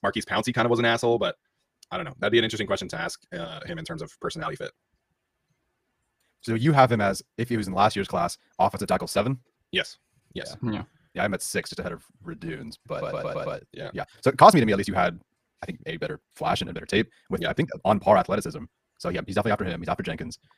Marquise Pouncy kind of was an asshole, but. I don't know. That'd be an interesting question to ask uh, him in terms of personality fit. So you have him as if he was in last year's class, offensive tackle seven. Yes. Yes. Yeah. Yeah, yeah I'm at six, just ahead of Redunes. But yeah, yeah. So it caused me to me at least. You had, I think, a better flash and a better tape with, yeah. I think, on par athleticism. So yeah, he's definitely after him. He's after Jenkins.